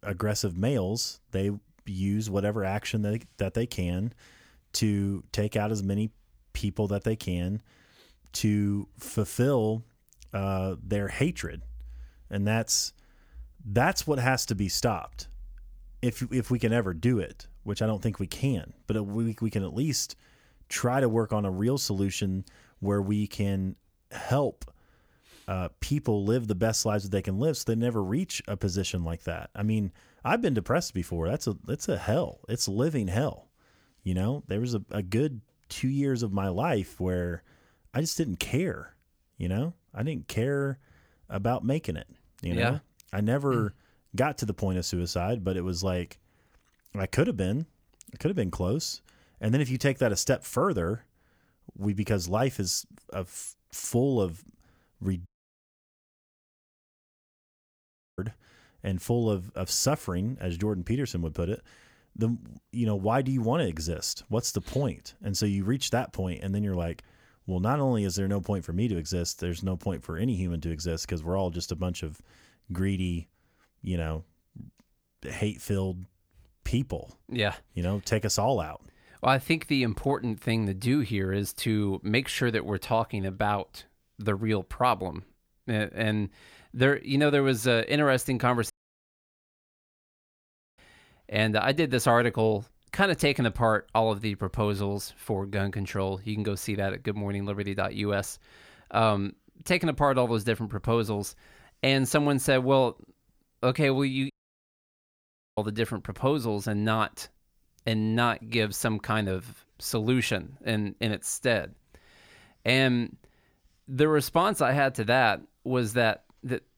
aggressive males, they use whatever action they, that they can to take out as many people that they can to fulfill. Uh, their hatred, and that's that's what has to be stopped. If if we can ever do it, which I don't think we can, but we we can at least try to work on a real solution where we can help uh, people live the best lives that they can live, so they never reach a position like that. I mean, I've been depressed before. That's a that's a hell. It's living hell, you know. There was a, a good two years of my life where I just didn't care, you know. I didn't care about making it, you know? Yeah. I never got to the point of suicide, but it was like I could have been, I could have been close. And then if you take that a step further, we because life is a f- full of ridiculous hard and full of, of suffering, as Jordan Peterson would put it, the you know, why do you want to exist? What's the point? And so you reach that point and then you're like well not only is there no point for me to exist there's no point for any human to exist cuz we're all just a bunch of greedy you know hate-filled people yeah you know take us all out well i think the important thing to do here is to make sure that we're talking about the real problem and there you know there was an interesting conversation and i did this article Kind of taken apart all of the proposals for gun control, you can go see that at GoodMorningLiberty.us. Um, taking apart all those different proposals, and someone said, "Well, okay, well, you all the different proposals and not and not give some kind of solution in in its stead." And the response I had to that was that, that